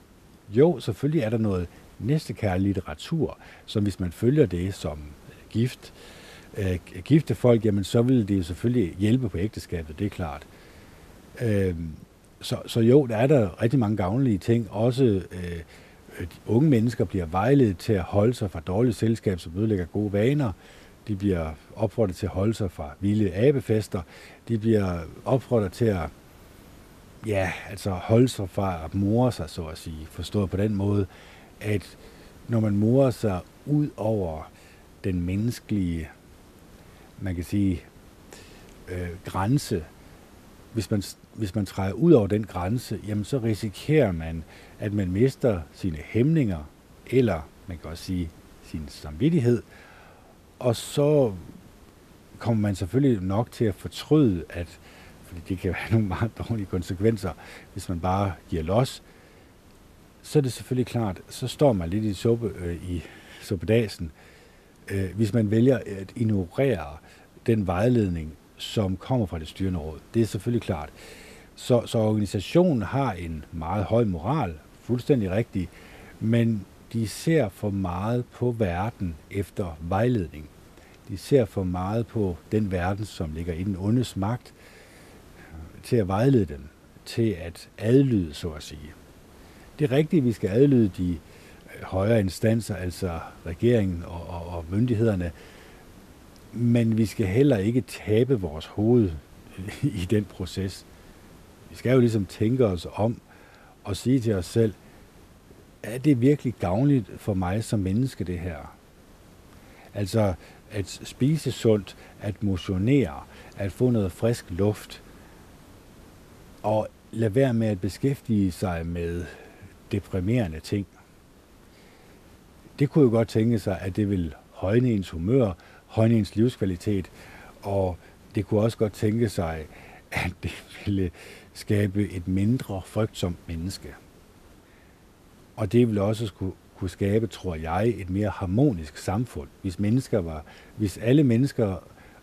Jo, selvfølgelig er der noget næste kærlig litteratur, som hvis man følger det som gift, øh, gifte folk, jamen så vil det jo selvfølgelig hjælpe på ægteskabet, det er klart. Øh, så, så, jo, der er der rigtig mange gavnlige ting, også øh, de unge mennesker bliver vejledt til at holde sig fra dårlige selskab, som ødelægger gode vaner, de bliver opfordret til at holde sig fra vilde abefester, de bliver opfordret til at Ja, altså holde sig fra at more sig, så at sige, forstået på den måde, at når man modrer sig ud over den menneskelige, man kan sige, øh, grænse, hvis man, hvis man træder ud over den grænse, jamen så risikerer man, at man mister sine hæmninger, eller man kan også sige sin samvittighed, og så kommer man selvfølgelig nok til at fortryde, at, fordi det kan være nogle meget dårlige konsekvenser, hvis man bare giver los, så er det selvfølgelig klart, så står man lidt i sobe, øh, i suppedasen, øh, hvis man vælger at ignorere den vejledning, som kommer fra det styrende råd. Det er selvfølgelig klart. Så, så organisationen har en meget høj moral, fuldstændig rigtig, men de ser for meget på verden efter vejledning. De ser for meget på den verden, som ligger i den ondes magt, til at vejlede dem, til at adlyde, så at sige. Det er rigtigt, vi skal adlyde de højere instanser, altså regeringen og, og, og myndighederne. Men vi skal heller ikke tabe vores hoved i den proces. Vi skal jo ligesom tænke os om og sige til os selv, er det virkelig gavnligt for mig som menneske, det her? Altså at spise sundt, at motionere, at få noget frisk luft, og lad være med at beskæftige sig med deprimerende ting. Det kunne jo godt tænke sig, at det vil højne ens humør, højne ens livskvalitet, og det kunne også godt tænke sig, at det ville skabe et mindre frygtsomt menneske. Og det ville også kunne skabe, tror jeg, et mere harmonisk samfund, hvis mennesker var, hvis alle mennesker